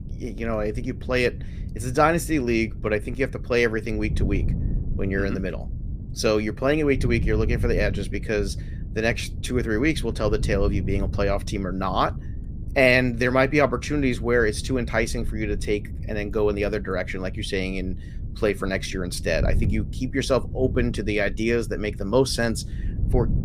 you know, I think you play it. It's a dynasty league, but I think you have to play everything week to week when you're mm-hmm. in the middle. So you're playing it week to week. You're looking for the edges because the next two or three weeks will tell the tale of you being a playoff team or not. And there might be opportunities where it's too enticing for you to take and then go in the other direction, like you're saying, and play for next year instead. I think you keep yourself open to the ideas that make the most sense for.